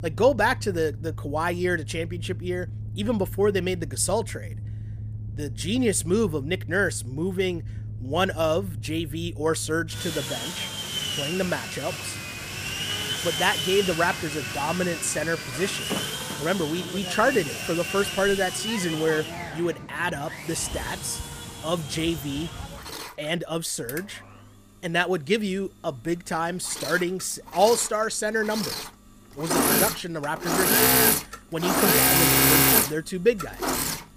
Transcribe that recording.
Like go back to the the Kawhi year, the championship year, even before they made the Gasol trade, the genius move of Nick Nurse moving one of J V or Serge to the bench, playing the matchups, but that gave the Raptors a dominant center position. Remember, we, we charted it for the first part of that season where you would add up the stats of JV and of Surge, and that would give you a big time starting all-star center numbers it was the production the Raptors were getting when you combine the numbers of their two big guys.